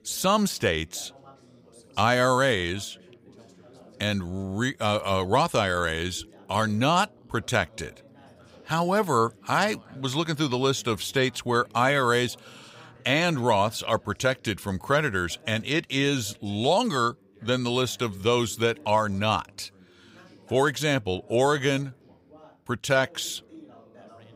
some states, IRAs. And re, uh, uh, Roth IRAs are not protected. However, I was looking through the list of states where IRAs and Roths are protected from creditors, and it is longer than the list of those that are not. For example, Oregon protects